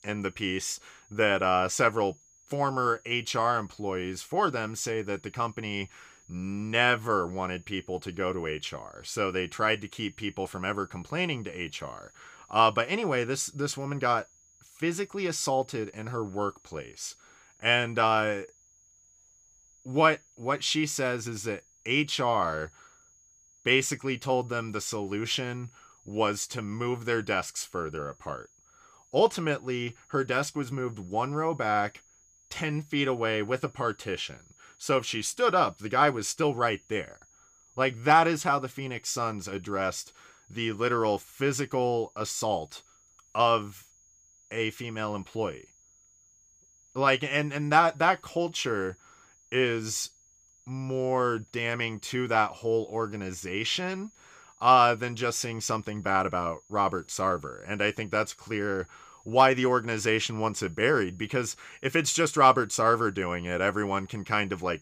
in the piece that, uh, several former HR employees for them say that the company never wanted people to go to HR. So they tried to keep people from ever complaining to HR. Uh, but anyway, this, this woman got physically assaulted in her workplace. And, uh, what what she says is that HR basically told them the solution was to move their desks further apart. Ultimately, her desk was moved one row back, ten feet away, with a partition. So if she stood up, the guy was still right there. Like that is how the Phoenix Suns addressed the literal physical assault of a female employee. Like and, and that, that culture. Is more damning to that whole organization uh, than just seeing something bad about Robert Sarver. And I think that's clear why the organization wants it buried. Because if it's just Robert Sarver doing it, everyone can kind of